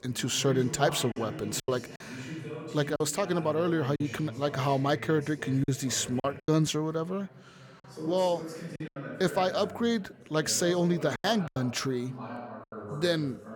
into certain types of weapons so like like i was talking about earlier how you can like how my character can use these smart guns or whatever well if i upgrade like say only the handgun tree then